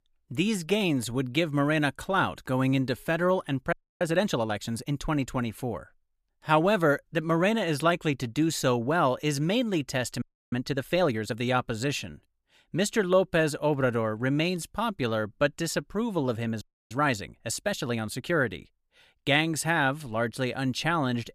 These gains would give Morena clout going into federal and presidential elections in 2024. However, that Morena is likely to do so well is mainly testament to the failures of the opposition. Mr. Lopez Obrador remains popular, but disapproval of him is rising, especially on security. Gangs have, largely unchallenged,